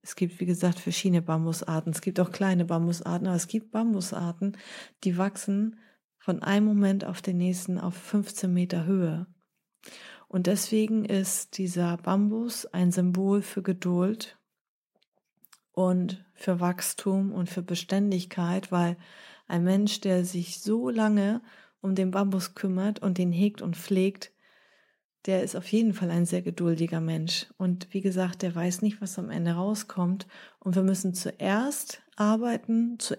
Es gibt, wie gesagt, verschiedene Bambusarten. Es gibt auch kleine Bambusarten, aber es gibt Bambusarten, die wachsen von einem Moment auf den nächsten auf 15 Meter Höhe. Und deswegen ist dieser Bambus ein Symbol für Geduld und für Wachstum und für Beständigkeit, weil... Ein Mensch, der sich so lange um den Bambus kümmert und den hegt und pflegt, der ist auf jeden Fall ein sehr geduldiger Mensch. Und wie gesagt, der weiß nicht, was am Ende rauskommt. Und wir müssen zuerst arbeiten,